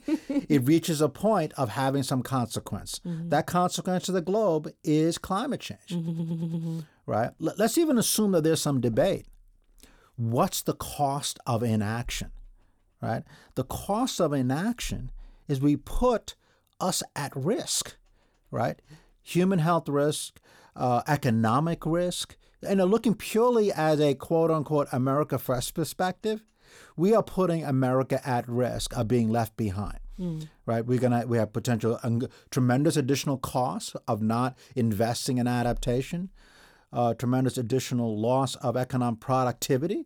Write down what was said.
it reaches a point of having some consequence. Mm-hmm. That consequence to the globe is climate change, mm-hmm. right? L- let's even assume that there's some debate. What's the cost of inaction, right? The cost of inaction is we put us at risk, right? Human health risk. Uh, economic risk and uh, looking purely as a quote unquote america first perspective we are putting america at risk of being left behind mm. right we're going to we have potential un- tremendous additional costs of not investing in adaptation uh, tremendous additional loss of economic productivity